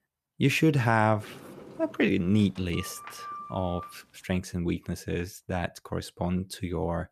you should have a pretty neat list of strengths and weaknesses that correspond to your